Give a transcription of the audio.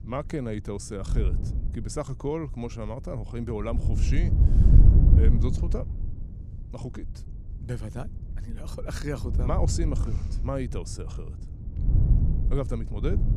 מה כן היית עושה אחרת? כי בסך הכל, כמו שאמרת, אנחנו חיים בעולם חופשי, זאת, זאת זכותה החוקית. בוודאי, אני לא יכול להכריח אותם. מה עושים אחרת? מה היית עושה אחרת? אגב, אתה מתמודד?